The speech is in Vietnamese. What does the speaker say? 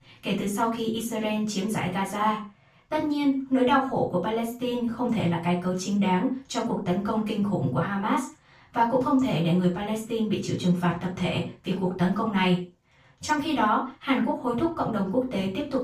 kể từ sau khi Israel chiếm giải Gaza. Tất nhiên, nỗi đau khổ của Palestine không thể là cái cớ chính đáng cho cuộc tấn công kinh khủng của Hamas và cũng không thể để người Palestine bị chịu trừng phạt tập thể vì cuộc tấn công này. Trong khi đó, Hàn Quốc hối thúc cộng đồng quốc tế tiếp tục